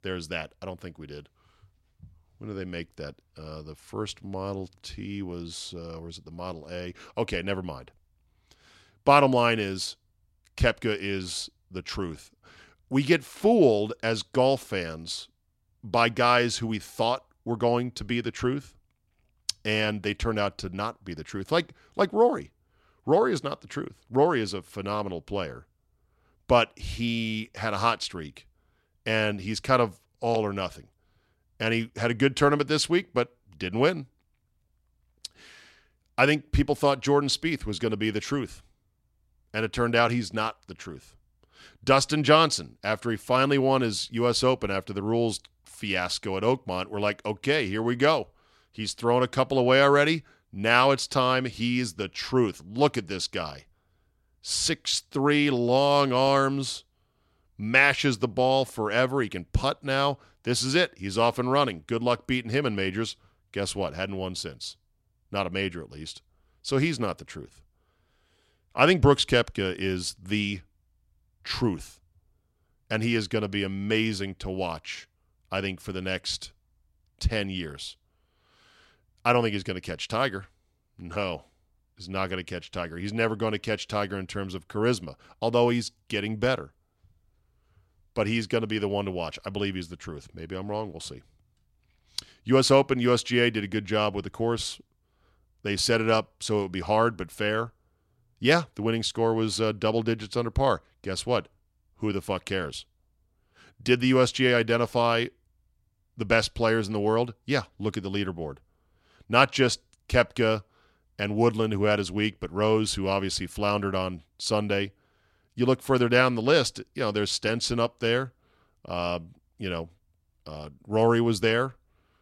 there's that. I don't think we did. When did they make that? Uh, the first Model T was, uh, or was it the Model A? Okay, never mind. Bottom line is, Kepka is the truth. We get fooled as golf fans by guys who we thought were going to be the truth, and they turned out to not be the truth. Like like Rory, Rory is not the truth. Rory is a phenomenal player, but he had a hot streak, and he's kind of all or nothing. And he had a good tournament this week, but didn't win. I think people thought Jordan Spieth was going to be the truth, and it turned out he's not the truth. Dustin Johnson, after he finally won his US Open after the rules fiasco at Oakmont, we're like, okay, here we go. He's thrown a couple away already. Now it's time he's the truth. Look at this guy. 6'3, long arms, mashes the ball forever. He can putt now. This is it. He's off and running. Good luck beating him in majors. Guess what? Hadn't won since. Not a major at least. So he's not the truth. I think Brooks Kepka is the Truth. And he is going to be amazing to watch, I think, for the next 10 years. I don't think he's going to catch Tiger. No, he's not going to catch Tiger. He's never going to catch Tiger in terms of charisma, although he's getting better. But he's going to be the one to watch. I believe he's the truth. Maybe I'm wrong. We'll see. US Open, USGA did a good job with the course. They set it up so it would be hard, but fair. Yeah, the winning score was uh, double digits under par guess what who the fuck cares did the usga identify the best players in the world yeah look at the leaderboard not just kepka and woodland who had his week but rose who obviously floundered on sunday you look further down the list you know there's stenson up there uh, you know uh, rory was there